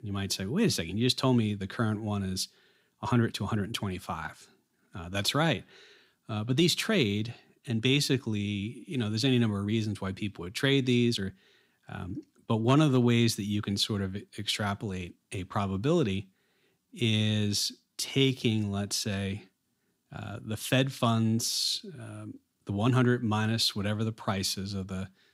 You might say, wait a second, you just told me the current one is 100 to 125. Uh, that's right. Uh, but these trade. And basically, you know, there's any number of reasons why people would trade these, or, um, but one of the ways that you can sort of extrapolate a probability is taking, let's say, uh, the Fed funds, um, the 100 minus whatever the price is of the,